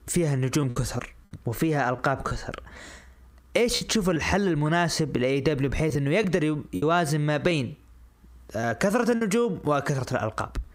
فيها النجوم كثر وفيها القاب كثر ايش تشوف الحل المناسب لاي دبليو بحيث انه يقدر يوازن ما بين كثرة النجوم وكثرة الألقاب.